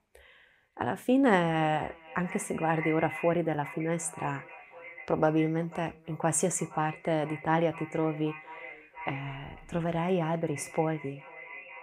alla fine anche se guardi ora fuori dalla finestra, probabilmente in qualsiasi parte d'Italia ti trovi, eh, troverai alberi spogli,